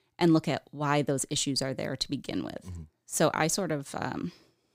and look at why those issues are there to begin with. Mm-hmm. So, I sort of, um,